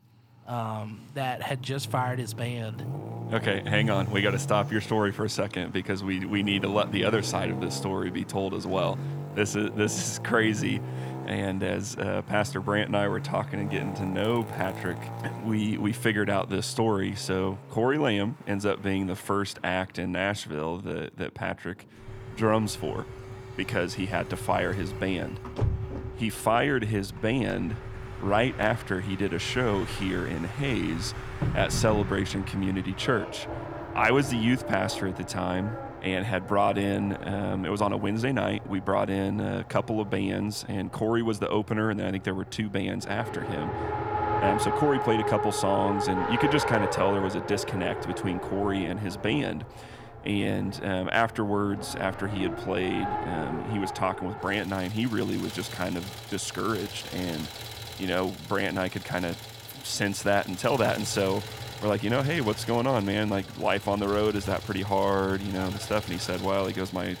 um, that had just fired his band." Okay, hang on. We got to stop your story for a second because we, we need to let the other side of this story be told as well. This is, this is crazy, and as uh, Pastor Brant and I were talking and getting to know Patrick, we we figured out this story. So Corey Lamb ends up being the first act in Nashville that, that Patrick drums for because he had to fire his band. He fired his band right after he did a show here in Hayes at Celebration Community Church. I was the youth pastor at the time. And had brought in, um, it was on a Wednesday night. We brought in a couple of bands, and Corey was the opener. And then I think there were two bands after him. Um, so Corey played a couple songs, and you could just kind of tell there was a disconnect between Corey and his band. And um, afterwards, after he had played, um, he was talking with Brant and I, and he really was just kind of discouraged. And, you know, Brant and I could kind of sense that and tell that. And so, we're like you know hey what's going on man like life on the road is that pretty hard you know the stuff and he said well he goes my